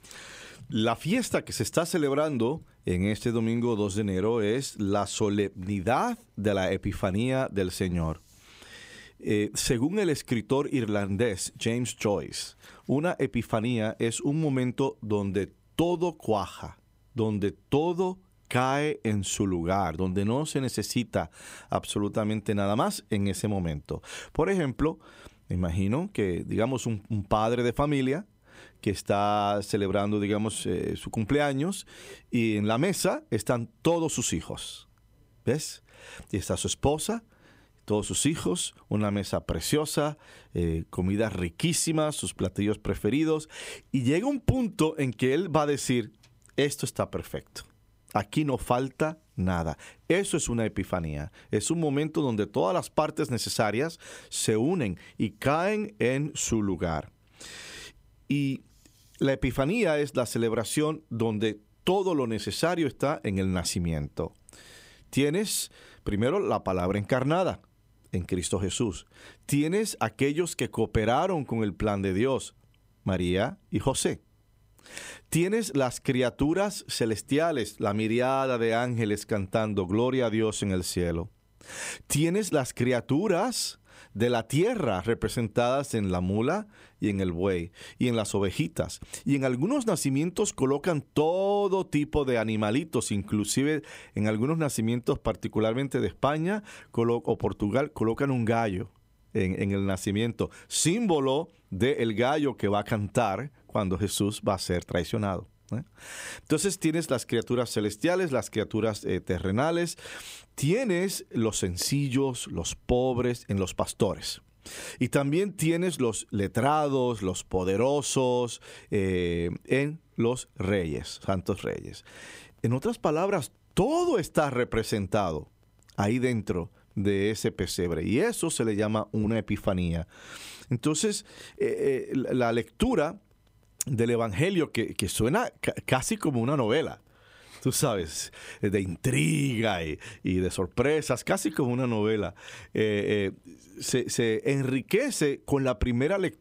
La fiesta que se está celebrando... En este domingo 2 de enero es la Solemnidad de la Epifanía del Señor. Eh, según el escritor irlandés James Joyce, una Epifanía es un momento donde todo cuaja, donde todo cae en su lugar, donde no se necesita absolutamente nada más en ese momento. Por ejemplo, me imagino que digamos un, un padre de familia que está celebrando digamos eh, su cumpleaños. Y en la mesa están todos sus hijos. ¿Ves? Y está su esposa, todos sus hijos, una mesa preciosa, eh, comida riquísima, sus platillos preferidos. Y llega un punto en que él va a decir, esto está perfecto, aquí no falta nada. Eso es una Epifanía. Es un momento donde todas las partes necesarias se unen y caen en su lugar. Y la Epifanía es la celebración donde... Todo lo necesario está en el nacimiento. Tienes primero la palabra encarnada en Cristo Jesús. Tienes aquellos que cooperaron con el plan de Dios, María y José. Tienes las criaturas celestiales, la miriada de ángeles cantando gloria a Dios en el cielo. Tienes las criaturas de la tierra representadas en la mula y en el buey, y en las ovejitas, y en algunos nacimientos colocan todo tipo de animalitos, inclusive en algunos nacimientos particularmente de España o Portugal colocan un gallo en, en el nacimiento, símbolo del de gallo que va a cantar cuando Jesús va a ser traicionado. Entonces tienes las criaturas celestiales, las criaturas eh, terrenales, tienes los sencillos, los pobres en los pastores. Y también tienes los letrados, los poderosos eh, en los reyes, santos reyes. En otras palabras, todo está representado ahí dentro de ese pesebre. Y eso se le llama una epifanía. Entonces, eh, eh, la lectura del evangelio, que, que suena c- casi como una novela, tú sabes, de intriga y, y de sorpresas, casi como una novela. Eh, eh, se, se enriquece con la primera